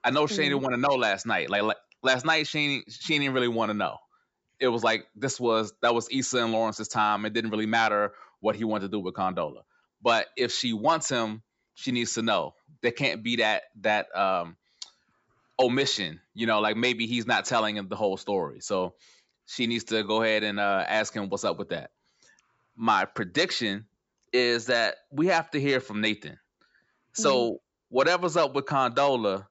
I know mm-hmm. Shane didn't want to know last night. Like, like last night she she didn't really wanna know. It was like this was that was Issa and Lawrence's time. It didn't really matter what he wanted to do with Condola. But if she wants him, she needs to know. There can't be that that um omission, you know, like maybe he's not telling him the whole story. So she needs to go ahead and uh ask him what's up with that. My prediction is that we have to hear from Nathan. So whatever's up with Condola